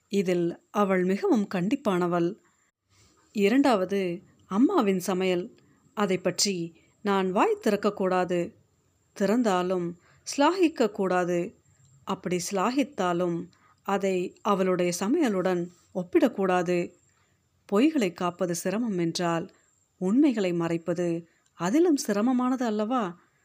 இதில் அவள் மிகவும் கண்டிப்பானவள் இரண்டாவது அம்மாவின் சமையல் அதை பற்றி நான் வாய் திறக்கக்கூடாது திறந்தாலும் ஸ்லாகிக்க கூடாது அப்படி ஸ்லாகித்தாலும் அதை அவளுடைய சமையலுடன் ஒப்பிடக்கூடாது பொய்களை காப்பது சிரமம் என்றால் உண்மைகளை மறைப்பது அதிலும் சிரமமானது அல்லவா